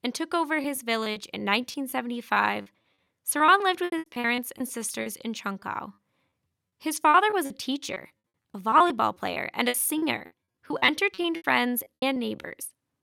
and took over his village in 1975, Saran lived with his parents and sisters in Chungkau. His father was a teacher, a volleyball player, and a singer who entertained friends and neighbors.